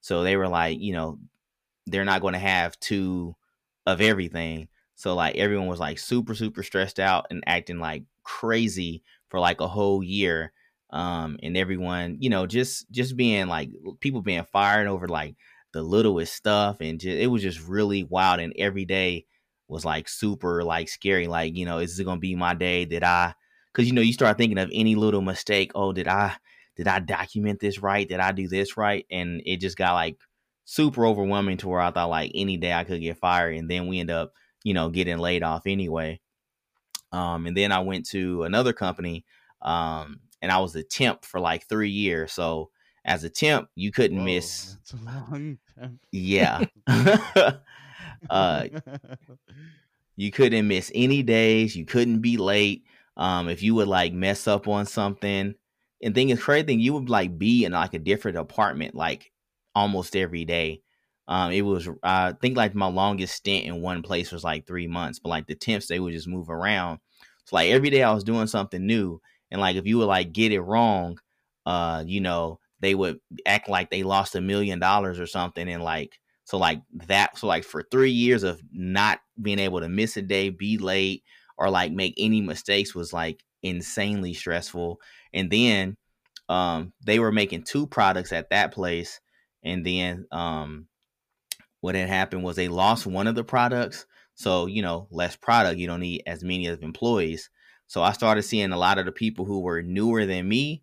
So they were like, you know, they're not going to have two of everything. So like everyone was like super, super stressed out and acting like crazy for like a whole year. Um And everyone, you know, just just being like people being fired over like the littlest stuff. And just, it was just really wild. And every day was like super like scary. Like, you know, is it going to be my day that I you know you start thinking of any little mistake. Oh, did I, did I document this right? Did I do this right? And it just got like super overwhelming to where I thought like any day I could get fired. And then we end up, you know, getting laid off anyway. Um, and then I went to another company, um, and I was a temp for like three years. So as a temp, you couldn't Whoa, miss. A long time. yeah. uh, you couldn't miss any days. You couldn't be late. Um, if you would like mess up on something, and thing is crazy, you would like be in like a different apartment like almost every day. Um, it was I think like my longest stint in one place was like three months, but like the temps they would just move around. So like every day I was doing something new, and like if you would like get it wrong, uh, you know they would act like they lost a million dollars or something, and like so like that. So like for three years of not being able to miss a day, be late. Or, like, make any mistakes was like insanely stressful. And then um, they were making two products at that place. And then um, what had happened was they lost one of the products. So, you know, less product, you don't need as many of employees. So, I started seeing a lot of the people who were newer than me